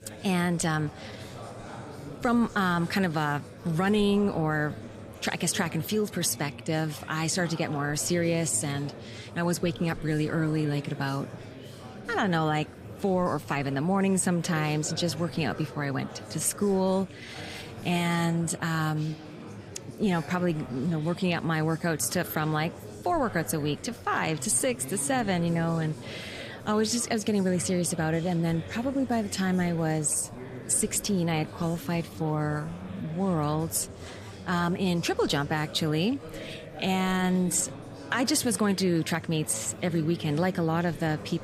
And um, from um, kind of a running or tra- I guess track and field perspective, I started to get more serious, and I was waking up really early, like at about I don't know, like four or five in the morning sometimes, and just working out before I went to school. And um, you know, probably you know, working out my workouts to from like four workouts a week to five to six to seven you know and i was just i was getting really serious about it and then probably by the time i was 16 i had qualified for worlds um, in triple jump actually and i just was going to track meets every weekend like a lot of the